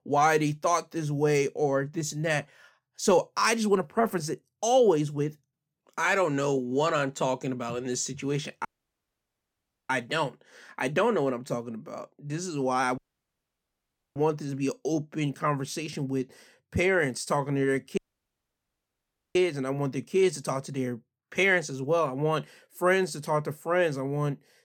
why they thought this way or this and that. So I just want to preference it always with, I don't know what I'm talking about in this situation. I don't. I don't know what I'm talking about. This is why I want this to be an open conversation with parents talking to their kids, and I want their kids to talk to their parents as well. I want friends to talk to friends. I want,